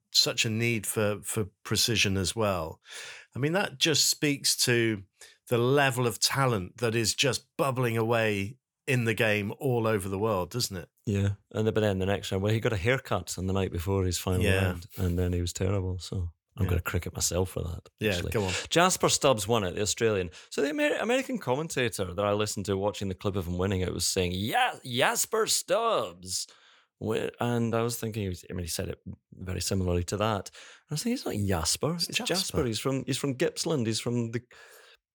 such a need for, for precision as well. I mean, that just speaks to the level of talent that is just bubbling away in the game all over the world, doesn't it? Yeah. And the, but then the next round, well, he got a haircut on the night before his final yeah. round, and then he was terrible. So. I'm yeah. going to cricket myself for that. Actually. Yeah, come on. Jasper Stubbs won it, the Australian. So, the Amer- American commentator that I listened to watching the clip of him winning, it was saying, Yeah, Jasper Stubbs. And I was thinking, he was, I mean, he said it very similarly to that. I was thinking, he's not Jasper. It's Jasper. Jasper. He's, from, he's from Gippsland. He's from the